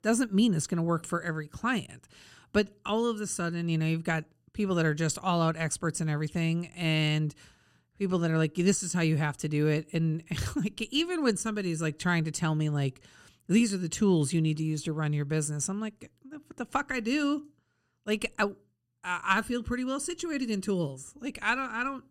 doesn't mean it's gonna work for every client. But all of a sudden, you know, you've got people that are just all out experts in everything and people that are like, this is how you have to do it. And like even when somebody's like trying to tell me like these are the tools you need to use to run your business i'm like what the, the fuck i do like I, I feel pretty well situated in tools like i don't i don't